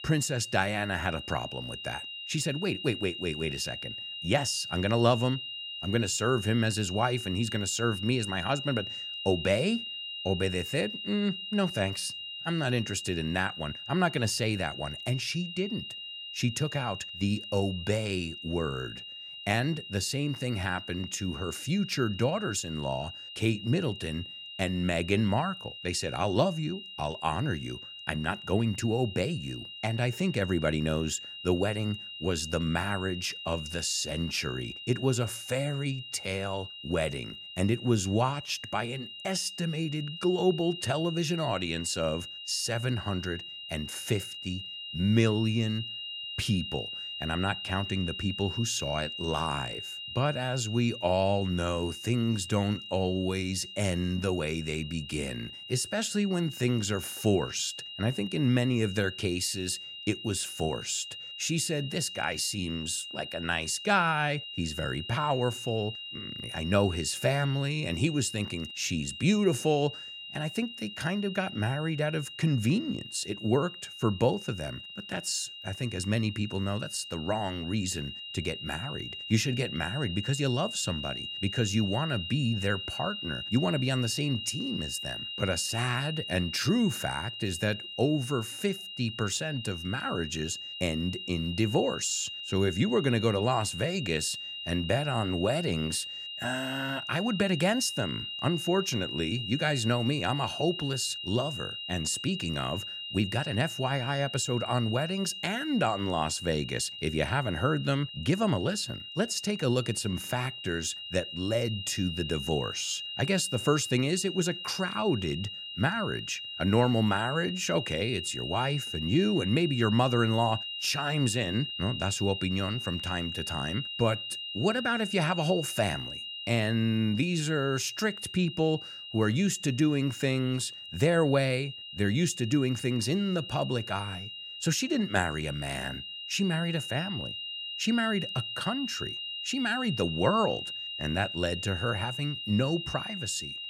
Princess Diana had a problem with that. She said, wait, wait, wait, wait, wait a second. Yes, I'm going to love him. I'm going to serve him as his wife, and he's going to serve me as my husband. But obey? Obedecer? Mm, no, thanks. I'm not interested in that one. I'm not going to say that one. And she didn't. She took out the obey word. And the same thing happened to her future daughters in law, Kate Middleton and Meghan Markle. They said, I'll love you, I'll honor you. I'm not going to obey you. And I think everybody knows the wedding was the marriage of the century. It was a fairy tale wedding, and it was watched by an estimated global television audience of 750 million people. And I'm not counting the people who saw it live. But as we all know, things don't always end the way they begin, especially when things are forced. And I think in many of their cases, it was forced. She said, This guy seems like a nice guy, he's very powerful. I know his family, and he was thinking, She's beautiful. And I think they kind of got married out of convenience. It worked for both of them. But that's, I think, as many people know, that's the wrong reason to get married. You should get married because you love somebody, because you wanna be their partner, you wanna be on the same team as them. But a sad and true fact is that over 50% of marriages end in divorce. So if you were gonna to go to Las Vegas and bet on weddings, uh, I would bet against them. Unfortunately, you guys know me. I'm a hopeless lover. And speaking of, we've got an FYI episode on weddings and on Las Vegas. If you haven't heard them, give them a listen. Let's take a look at some factors that led to the divorce. I guess the first thing is it was a crowded marriage. A normal marriage, okay, it's your wife and you, and maybe your mother in law chimes in, da no, su opinion from time to time. But what about if you have a whole family? And these are strict people who are used to doing things their way. They're used to doing things in the public eye. So she didn't marry a man. She married a family. She married a country. She married the world. And that led to her having no privacy.